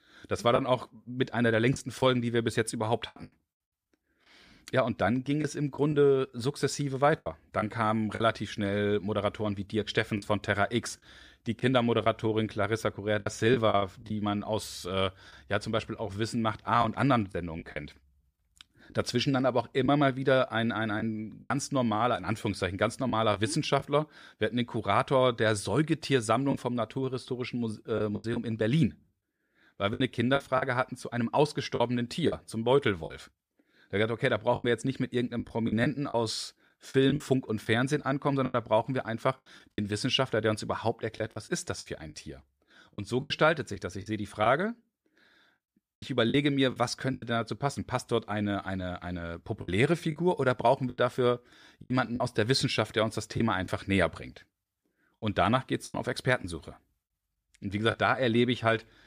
Das war dann auch mit einer der längsten Folgen, die wir bis jetzt überhaupt hatten. Ja, und dann ging es im Grunde sukzessive weiter. Dann kamen relativ schnell Moderatoren wie Dirk Steffens von Terra X, die Kindermoderatorin Clarissa Correa da Silva, die man aus, äh, ja zum Beispiel auch Wissen macht A und anderen Sendungen kennt. Dazwischen dann aber auch immer mal wieder ein, ein, ein ganz normaler, in Anführungszeichen, ganz normaler Wissenschaftler. Wir hatten den Kurator der Säugetiersammlung vom Naturhistorischen Museum in Berlin, weil wir eine Kinderfrage hatten zu einem ausgestorbenen Tier, zum Beutelwolf. Okay, da brauchen wir jetzt nicht mit irgendeinem Prominenten aus Film, Funk und Fernsehen ankommen, sondern da brauchen wir einfach den Wissenschaftler, der uns überhaupt erklärt, was ist das für ein Tier? Und so gestaltet sich das. Ich sehe die Frage. Ich überlege mir, was könnte denn dazu passen? Passt dort eine, eine, eine populäre Figur oder brauchen wir dafür jemanden aus der Wissenschaft, der uns das Thema einfach näher bringt? Und danach geht es dann auf Expertensuche. Und wie gesagt, da erlebe ich halt